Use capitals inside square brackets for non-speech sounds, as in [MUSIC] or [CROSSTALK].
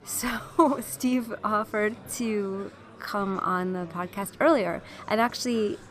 So [LAUGHS] Steve offered to come on the podcast earlier. And actually,